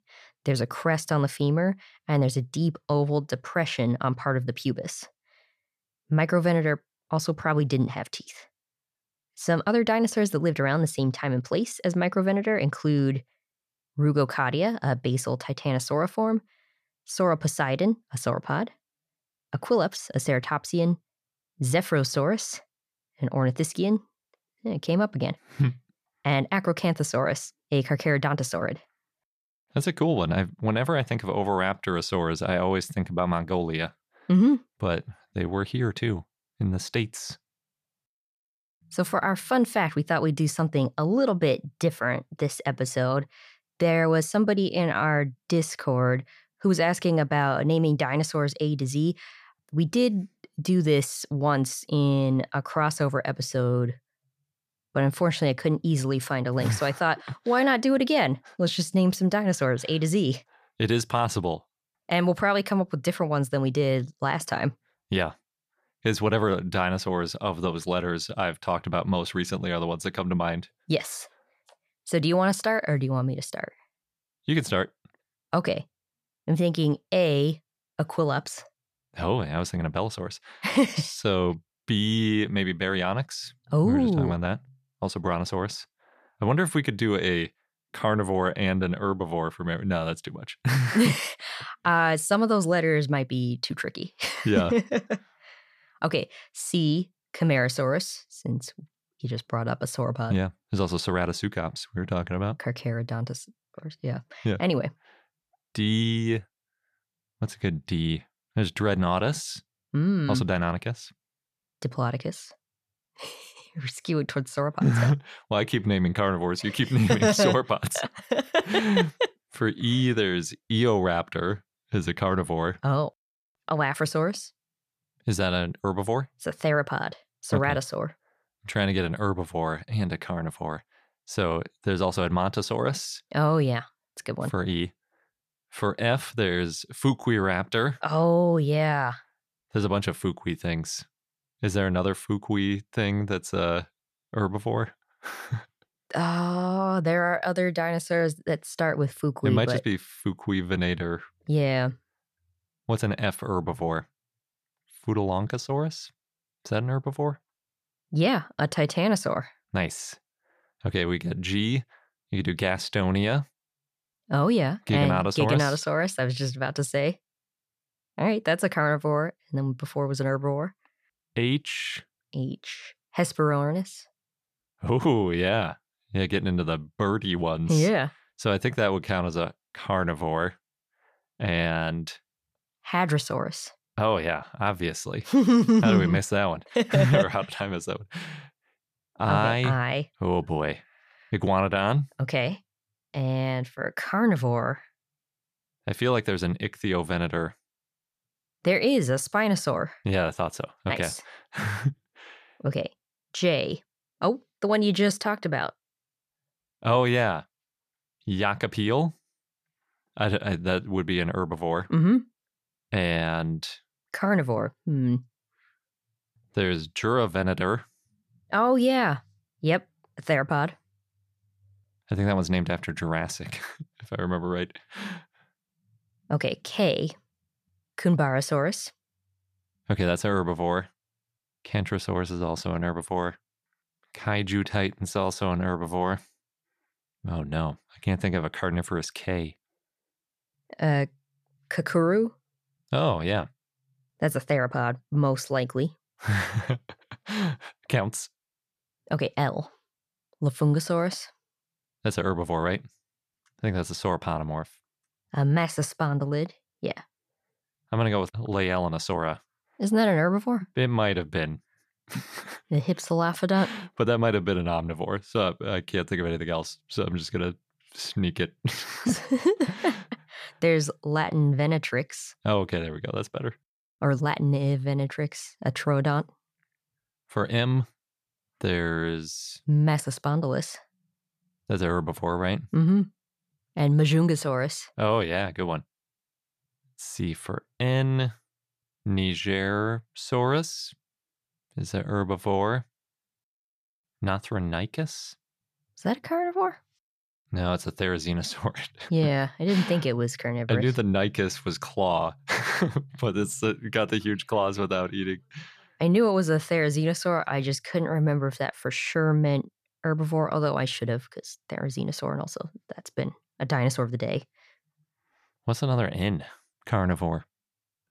There's a crest on the femur, and there's a deep oval depression on part of the pubis. Microvenator also probably didn't have teeth. Some other dinosaurs that lived around the same time and place as Microvenator include Rugocadia, a basal titanosauriform, Sauroposeidon, a sauropod, Aquilops, a ceratopsian, Zephyrosaurus, an ornithischian. And it came up again. and Acrocanthosaurus, a carcharodontosaurid. That's a cool one. I've, whenever I think of Oviraptorosaurs, I always think about Mongolia, mm-hmm. but they were here too in the States. So, for our fun fact, we thought we'd do something a little bit different this episode. There was somebody in our Discord who was asking about naming dinosaurs A to Z. We did do this once in a crossover episode, but unfortunately, I couldn't easily find a link. So, I thought, why not do it again? Let's just name some dinosaurs A to Z. It is possible. And we'll probably come up with different ones than we did last time. Yeah. Is whatever dinosaurs of those letters I've talked about most recently are the ones that come to mind. Yes. So do you want to start or do you want me to start? You can start. Okay. I'm thinking A, Aquilops. Oh, I was thinking of Bellasaurus. so B, maybe Baryonyx. Oh. We were just talking about that. Also, Brontosaurus. I wonder if we could do a carnivore and an herbivore for No, that's too much. uh, some of those letters might be too tricky. Yeah. Okay, C, Camarasaurus, since he just brought up a sauropod. Yeah, there's also Ceratosuchops, we were talking about. Carcarodontosaurus, yeah. yeah. Anyway. D, what's a good D? There's Dreadnoughtus. Mm. Also Deinonychus. Diplodocus. You're skewing towards sauropods. Now. well, I keep naming carnivores, so you keep naming sauropods. For E, there's Eoraptor, is a carnivore. Oh, Alafrosaurus? Is that an herbivore? It's a theropod, ceratosaur. Okay. I'm trying to get an herbivore and a carnivore. So there's also Edmontosaurus. Oh, yeah. It's a good one. For E. For F, there's Fuquiraptor. Oh, yeah. There's a bunch of Fukui things. Is there another Fukui thing that's a herbivore? oh, there are other dinosaurs that start with Fukui. It might but... just be Venator. Yeah. What's an F herbivore? Futalangasaurus, is that an herbivore? Yeah, a titanosaur. Nice. Okay, we get G. You do Gastonia. Oh yeah, Giganotosaurus. A Giganotosaurus. I was just about to say. All right, that's a carnivore, and then before it was an herbivore. H. H. Hesperornis. Oh yeah, yeah. Getting into the birdie ones. Yeah. So I think that would count as a carnivore, and Hadrosaurus. Oh yeah, obviously. how do we miss that one? or how time is that one? Okay, I, I oh boy, iguanodon. Okay, and for a carnivore, I feel like there's an ichthyovenator. There is a spinosaur. Yeah, I thought so. Okay. Nice. okay, J. Oh, the one you just talked about. Oh yeah, Yakapiel. I, I, that would be an herbivore, mm-hmm. and. Carnivore, hmm. There's Juravenator. Oh, yeah. Yep, a theropod. I think that one's named after Jurassic, if I remember right. Okay, K. Kunbarosaurus. Okay, that's a herbivore. Cantrosaurus is also an herbivore. Kaiju Titan's also an herbivore. Oh, no. I can't think of a carnivorous K. Uh, Kakuru? Oh, yeah. That's a theropod, most likely. Counts. Okay, L. Lophungosaurus. That's a herbivore, right? I think that's a sauropodomorph. A massospondylid, yeah. I'm gonna go with Leaellynasaura. Isn't that an herbivore? It might have been. the Hypsilophodon? But that might have been an omnivore, so I can't think of anything else. So I'm just gonna sneak it. There's Latin venatrix. Oh, okay. There we go. That's better. Or Latin venetrix, a troodont. For M, there's... Massospondylus. That's an herbivore, right? Mm-hmm. And Majungasaurus. Oh, yeah. Good one. let see. For N, Nigerosaurus. Is that herbivore? Nothronicus? Is that a carnivore? No, it's a therizinosaur. yeah, I didn't think it was carnivore. I knew the Nycus was claw, but it's got the huge claws without eating. I knew it was a therizinosaur. I just couldn't remember if that for sure meant herbivore. Although I should have, because therizinosaur, and also that's been a dinosaur of the day. What's another in carnivore?